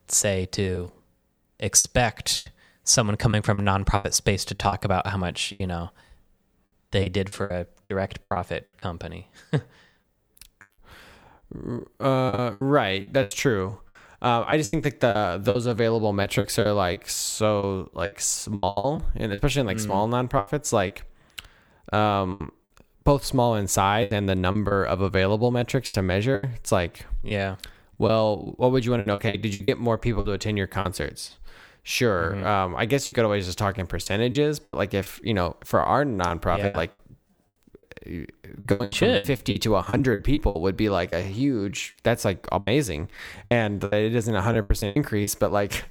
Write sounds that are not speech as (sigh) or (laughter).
say to expect someone coming from a nonprofit space to talk about how much you know they did for a direct profit company. (laughs) uh, right. That's true. Uh, I just think that the those available metrics are like so like small, and especially in like mm-hmm. small nonprofits, like, um. Both small in size and the number of available metrics to measure, it's like yeah. Well, what would you want to know? Okay, did you get more people to attend your concerts? Sure. Mm-hmm. Um, I guess you could always just talk in percentages, but like if you know, for our nonprofit, yeah. like going from fifty to hundred people would be like a huge. That's like amazing, and it isn't a hundred percent increase, but like,